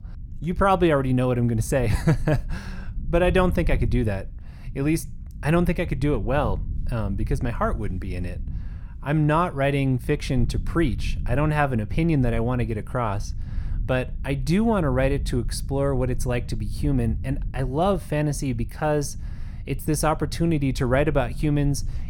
You probably already know what I'm going to say, but I don't think I could do that. At least, I don't think I could do it well um, because my heart wouldn't be in it. I'm not writing fiction to preach. I don't have an opinion that I want to get across, but I do want to write it to explore what it's like to be human, and I love fantasy because. It's this opportunity to write about humans